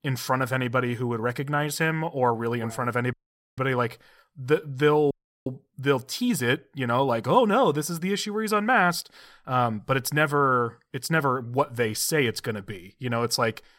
In front of anybody who would recognize him, or really right. in front of anybody, like th- they'll they'll tease it, you know, like oh no, this is the issue where he's unmasked, Um, but it's never it's never what they say it's gonna be, you know. It's like